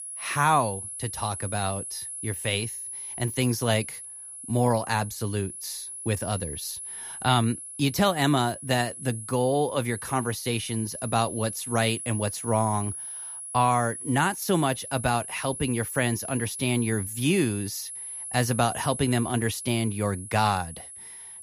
how to talk about your faith and things like moral absolutes with others um, you tell emma that the goal of your conversations about what's right and what's wrong are not so much about helping your friends understand your views as about helping them understand your god